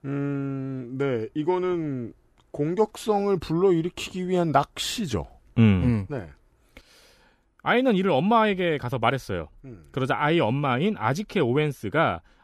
이거는 공격성을 불러일으키기 위한 낚시죠 음네 음. 음. 아이는 이를 엄마에게 가서 말했어요. 음. 그러자 아이 엄마인 아지케 오웬스가